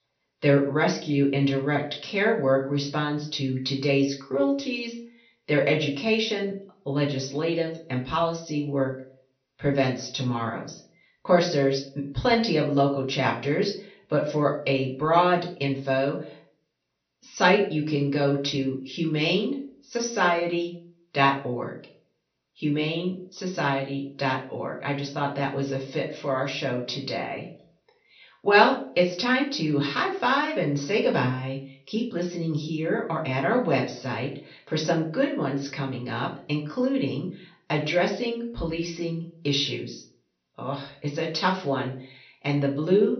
Their rescue and direct care work responds to today's cruelties. Their education, legislative, and policy work prevents tomorrow's. Of course, there's plenty of local chapters, but for a broad info site, you can go to Humane Society dot org. HumaneSociety.org. I just thought that was a fit for our show today. Well, it's time to high five and say goodbye. Keep listening here or at our website for some good ones coming up, including Addressing Policing Issues. Oh, it's a tough one, and the Blue